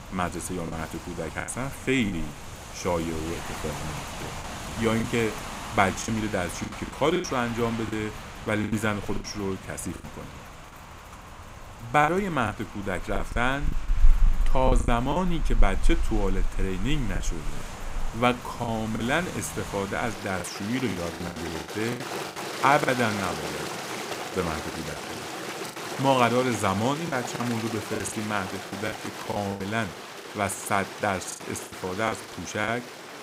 مدرسه یا مهد کودک هستن خیلی شایع و اتفاق میفته یا اینکه بچه میره دستشویی که کارش رو انجام بده ولی میزن خودش رو کثیف میکنه برای مهد کودک رفتن تا زمانی که بچه توالت ترینینگ نشده و کاملا استفاده از دستشویی رو یاد نگرفته ابدا نباید به مهد کودک بره ما قرار زمانی بچهمون رو بفرستیم مهد کودک که کاملا و صد درصد استفاده از پوشک